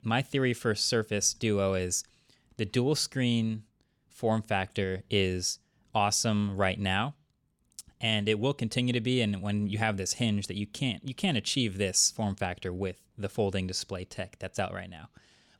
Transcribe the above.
my theory for Surface Duo is the dual screen form factor is awesome right now, and it will continue to be, and when you have this hinge that you can't, you can't achieve this form factor with the folding display tech that's out right now.